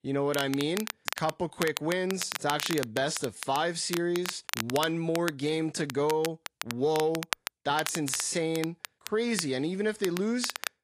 You know what I mean? A couple quick wins. It's actually a best of five series. One more game to go. Whoa. That's insane. Crazy. And even if they lose,